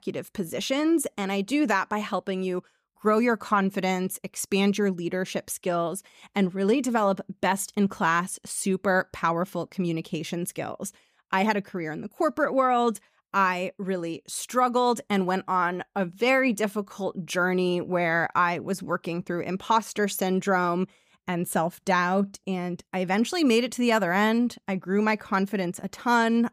positions. And I do that by helping you grow your confidence, expand your leadership skills, and really develop best in class, super powerful communication skills. I had a career in the corporate world. I really struggled and went on a very difficult journey where I was working through imposter syndrome and self-doubt and I eventually made it to the other end. I grew my confidence a ton.